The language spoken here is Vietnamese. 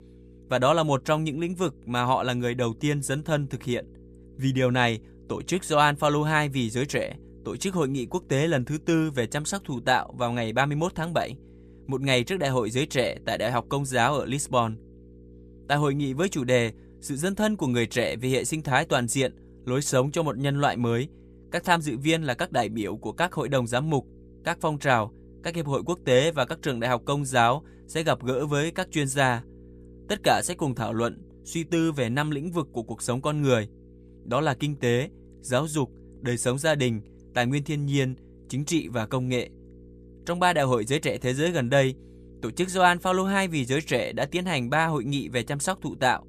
và đó là một trong những lĩnh vực mà họ là người đầu tiên dấn thân thực hiện. Vì điều này, tổ chức Joan Follow 2 vì giới trẻ, tổ chức hội nghị quốc tế lần thứ tư về chăm sóc thủ tạo vào ngày 31 tháng 7, một ngày trước đại hội giới trẻ tại Đại học Công giáo ở Lisbon. Tại hội nghị với chủ đề Sự dân thân của người trẻ vì hệ sinh thái toàn diện, lối sống cho một nhân loại mới, các tham dự viên là các đại biểu của các hội đồng giám mục, các phong trào, các hiệp hội quốc tế và các trường đại học công giáo sẽ gặp gỡ với các chuyên gia. Tất cả sẽ cùng thảo luận, suy tư về năm lĩnh vực của cuộc sống con người. Đó là kinh tế, giáo dục, đời sống gia đình, tài nguyên thiên nhiên, chính trị và công nghệ. Trong ba đại hội giới trẻ thế giới gần đây, tổ chức Joan Paulo II vì giới trẻ đã tiến hành ba hội nghị về chăm sóc thụ tạo